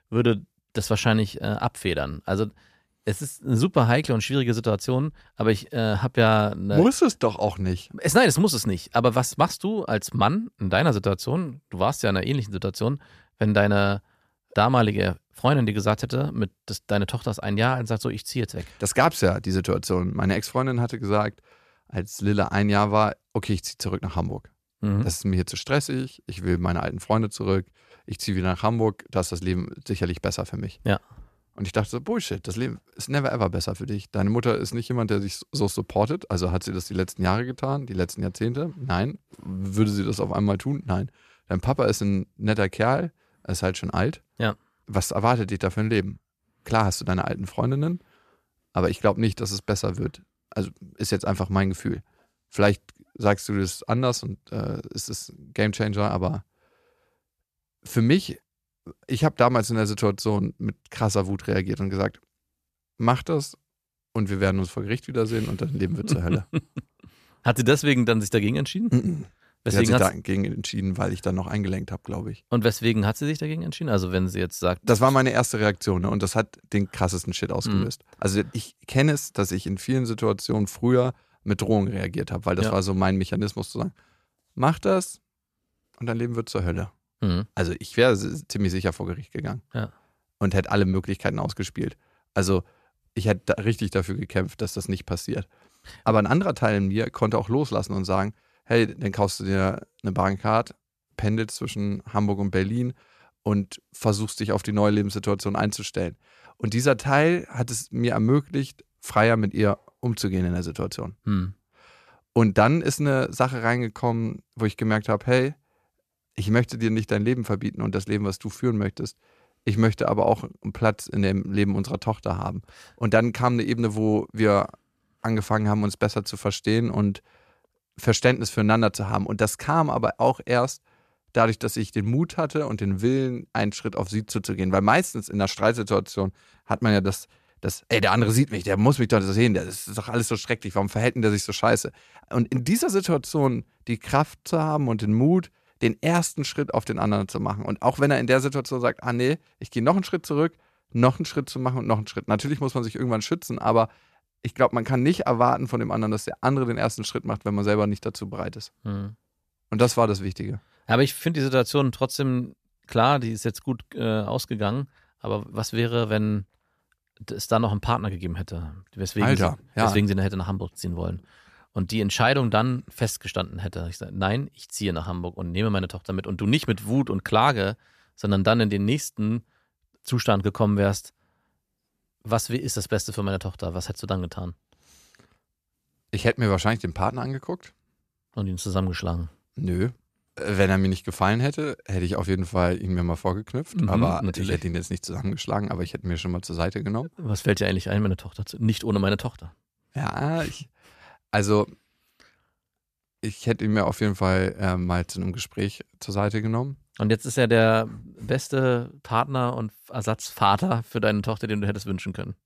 würde das wahrscheinlich äh, abfedern. Also es ist eine super heikle und schwierige Situation, aber ich äh, habe ja... Eine muss es doch auch nicht. Es, nein, es muss es nicht. Aber was machst du als Mann in deiner Situation? Du warst ja in einer ähnlichen Situation, wenn deine damalige Freundin dir gesagt hätte, mit dass deine Tochter ist ein Jahr und sagt so, ich ziehe jetzt weg. Das gab es ja, die Situation. Meine Ex-Freundin hatte gesagt. Als Lille ein Jahr war, okay, ich ziehe zurück nach Hamburg. Mhm. Das ist mir hier zu stressig. Ich will meine alten Freunde zurück. Ich ziehe wieder nach Hamburg. Da ist das Leben sicherlich besser für mich. Ja. Und ich dachte so: Bullshit, das Leben ist never ever besser für dich. Deine Mutter ist nicht jemand, der sich so supportet. Also hat sie das die letzten Jahre getan, die letzten Jahrzehnte? Nein. Würde sie das auf einmal tun? Nein. Dein Papa ist ein netter Kerl. Er ist halt schon alt. Ja. Was erwartet dich da für ein Leben? Klar, hast du deine alten Freundinnen. Aber ich glaube nicht, dass es besser wird. Also ist jetzt einfach mein Gefühl. Vielleicht sagst du das anders und äh, ist das Game Changer, aber für mich, ich habe damals in der Situation mit krasser Wut reagiert und gesagt, mach das und wir werden uns vor Gericht wiedersehen und dann leben wir zur Hölle. Hat sie deswegen dann sich dagegen entschieden? Sie weswegen hat sich dagegen entschieden, weil ich da noch eingelenkt habe, glaube ich. Und weswegen hat sie sich dagegen entschieden? Also, wenn sie jetzt sagt. Das war meine erste Reaktion ne? und das hat den krassesten Shit ausgelöst. Mhm. Also ich kenne es, dass ich in vielen Situationen früher mit Drohungen reagiert habe, weil das ja. war so mein Mechanismus zu sagen, mach das und dein Leben wird zur Hölle. Mhm. Also ich wäre ziemlich sicher vor Gericht gegangen ja. und hätte alle Möglichkeiten ausgespielt. Also, ich hätte richtig dafür gekämpft, dass das nicht passiert. Aber ein anderer Teil in mir konnte auch loslassen und sagen, Hey, dann kaufst du dir eine Bankcard, pendelst zwischen Hamburg und Berlin und versuchst dich auf die neue Lebenssituation einzustellen. Und dieser Teil hat es mir ermöglicht, freier mit ihr umzugehen in der Situation. Hm. Und dann ist eine Sache reingekommen, wo ich gemerkt habe: Hey, ich möchte dir nicht dein Leben verbieten und das Leben, was du führen möchtest. Ich möchte aber auch einen Platz in dem Leben unserer Tochter haben. Und dann kam eine Ebene, wo wir angefangen haben, uns besser zu verstehen und Verständnis füreinander zu haben. Und das kam aber auch erst dadurch, dass ich den Mut hatte und den Willen, einen Schritt auf sie zuzugehen. Weil meistens in einer Streitsituation hat man ja das, das, ey, der andere sieht mich, der muss mich doch nicht sehen, das ist doch alles so schrecklich, warum verhält denn der sich so scheiße? Und in dieser Situation die Kraft zu haben und den Mut, den ersten Schritt auf den anderen zu machen. Und auch wenn er in der Situation sagt, ah nee, ich gehe noch einen Schritt zurück, noch einen Schritt zu machen und noch einen Schritt. Natürlich muss man sich irgendwann schützen, aber ich glaube, man kann nicht erwarten von dem anderen, dass der andere den ersten Schritt macht, wenn man selber nicht dazu bereit ist. Hm. Und das war das Wichtige. Aber ich finde die Situation trotzdem klar, die ist jetzt gut äh, ausgegangen. Aber was wäre, wenn es da noch einen Partner gegeben hätte, weswegen, Alter, sie, ja. weswegen ja. sie dann hätte nach Hamburg ziehen wollen? Und die Entscheidung dann festgestanden hätte: ich sag, Nein, ich ziehe nach Hamburg und nehme meine Tochter mit. Und du nicht mit Wut und Klage, sondern dann in den nächsten Zustand gekommen wärst. Was wie ist das Beste für meine Tochter? Was hättest du dann getan? Ich hätte mir wahrscheinlich den Partner angeguckt. Und ihn zusammengeschlagen? Nö. Wenn er mir nicht gefallen hätte, hätte ich auf jeden Fall ihn mir mal vorgeknüpft. Mhm, aber natürlich. ich hätte ihn jetzt nicht zusammengeschlagen, aber ich hätte mir schon mal zur Seite genommen. Was fällt dir eigentlich ein, meine Tochter Nicht ohne meine Tochter. Ja, ich. Also, ich hätte ihn mir auf jeden Fall äh, mal zu einem Gespräch zur Seite genommen. Und jetzt ist er der beste Partner und Ersatzvater für deine Tochter, den du hättest wünschen können.